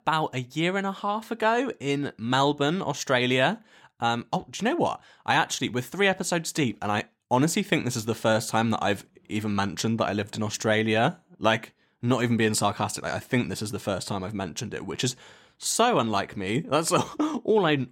a year and a half ago in Melbourne, Australia. Um, oh, do you know what? I actually, we're three episodes deep, and I honestly think this is the first time that I've even mentioned that I lived in Australia. Like, not even being sarcastic, like, I think this is the first time I've mentioned it, which is. So unlike me, that's all I